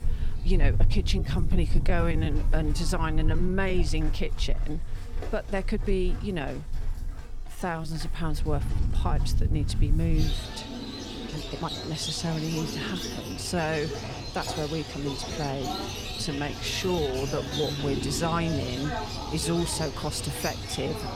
You know, a kitchen company could go in and, and design an amazing kitchen, but there could be, you know, thousands of pounds worth of pipes that need to be moved and it might not necessarily need to happen. So that's where we come into play to make sure that what we're designing is also cost effective